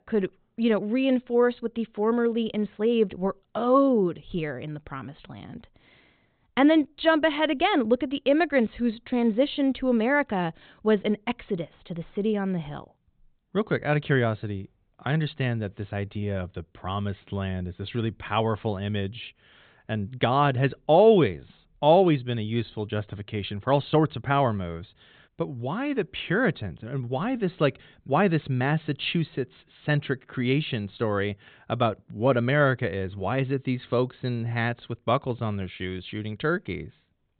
could. You know, reinforce what the formerly enslaved were owed here in the promised land. And then jump ahead again. Look at the immigrants whose transition to America was an exodus to the city on the hill. Real quick, out of curiosity, I understand that this idea of the promised land is this really powerful image. And God has always, always been a useful justification for all sorts of power moves. But why the puritans and why this like why this Massachusetts centric creation story about what America is why is it these folks in hats with buckles on their shoes shooting turkeys